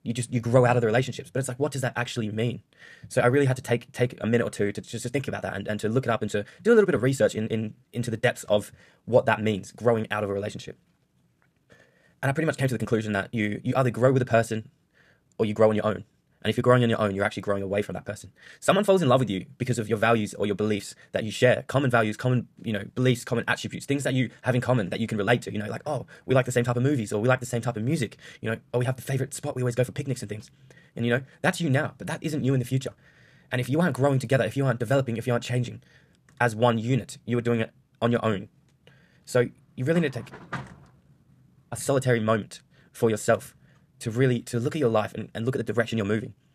you just you grow out of the relationships. But it's like, what does that actually mean? So I really had to take take a minute or two to just, just think about that and, and to look it up and to do a little bit of research in, in into the depths of what that means, growing out of a relationship and i pretty much came to the conclusion that you you either grow with a person or you grow on your own and if you're growing on your own you're actually growing away from that person someone falls in love with you because of your values or your beliefs that you share common values common you know beliefs common attributes things that you have in common that you can relate to you know like oh we like the same type of movies or we like the same type of music you know or we have the favourite spot we always go for picnics and things. And you know, that's you now, but that isn't you in the future. And if you aren't growing together, if you aren't developing, if you aren't changing as one unit, you are doing it on your own. So you really need to take a solitary moment for yourself to really to look at your life and, and look at the direction you're moving.